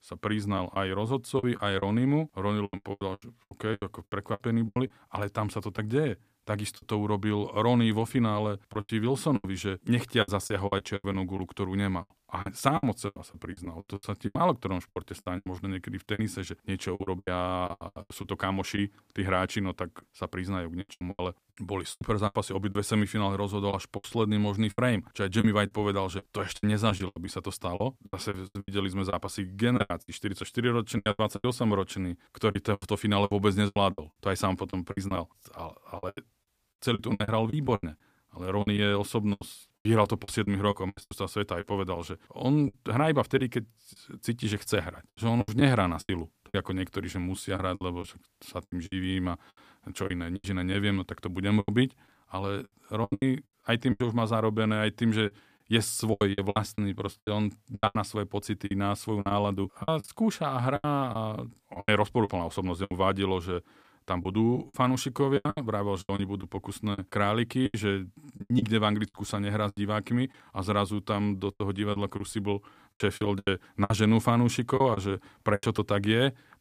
sa priznal aj rozhodcovi, aj Ronimu. Ronil len povedal, že OK, ako prekvapení boli, ale tam sa to tak deje. Takisto to urobil Rony vo finále proti Wilsonovi, že nechtiac zasiahol aj červenú gulu, ktorú nemal a sám od seba sa priznal. To sa ti málo ktorom športe stane. Možno niekedy v tenise, že niečo urobia, sú to kamoši, tí hráči, no tak sa priznajú k niečomu, ale boli super zápasy. Obidve semifinály rozhodol až posledný možný frame. Čo aj Jamie White povedal, že to ešte nezažil, aby sa to stalo. Zase videli sme zápasy generácií, 44-ročný a 28-ročný, ktorý to v to finále vôbec nezvládol. To aj sám potom priznal. Ale celý tu nehral výborne. Ale Rony je osobnosť, vyhral to po 7 rokoch majstrovstva sveta aj povedal, že on hrá iba vtedy, keď cíti, že chce hrať. Že on už nehrá na silu. Tak ako niektorí, že musia hrať, lebo že sa tým živím a čo iné, nič iné neviem, no tak to budem robiť. Ale Rony aj tým, že už má zarobené, aj tým, že je svoj, je vlastný, proste on dá na svoje pocity, na svoju náladu a skúša a hrá a on je rozporúplná osobnosť, ja mu vadilo, že mu vádilo, že tam budú fanúšikovia, vravel, že oni budú pokusné králiky, že nikde v Anglicku sa nehrá s divákmi a zrazu tam do toho divadla bol v Sheffielde na ženu fanúšikov a že prečo to tak je